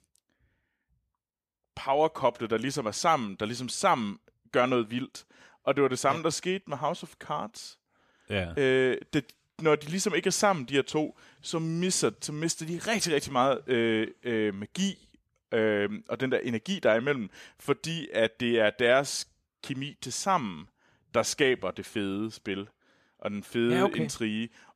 power couple, der ligesom er sammen, der ligesom sammen gør noget vildt. Og det var det samme, ja. der skete med House of Cards. Ja. Æ, det, når de ligesom ikke er sammen, de her to, så mister, så mister de rigtig, rigtig meget øh, øh, magi. Øhm, og den der energi der er imellem Fordi at det er deres Kemi til sammen Der skaber det fede spil Og den fede ja, okay. intrige.